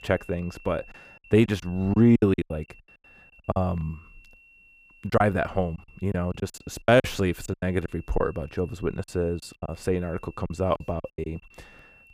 check things but they just really like um drive that home you know just especially if it's a negative report about Jehovah's witnesses uh say an article comes out about a